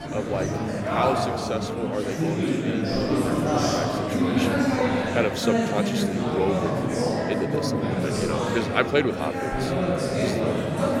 of like, how successful are they going to be given their quarterback situation, kind of subconsciously woven. Into this a little bit, you know, because I played with Hopkins. This is